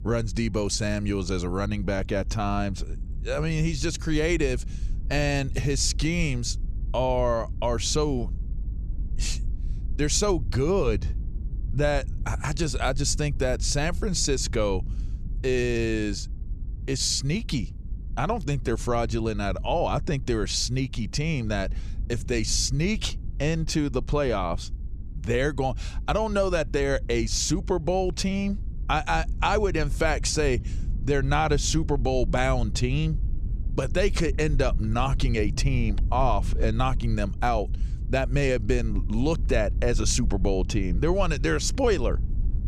runs Debo Samuel's as a running back at times. I mean, he's just creative, and his schemes are are so they're so good that I just I just think that San Francisco is is sneaky. I don't think they're fraudulent at all. I think they're a sneaky team that, if they sneak into the playoffs, they're going. I don't know that they're a Super Bowl team. I, I, I would in fact say they're not a Super Bowl bound team, but they could end up knocking a team off and knocking them out that may have been looked at as a Super Bowl team. They're one. They're a spoiler.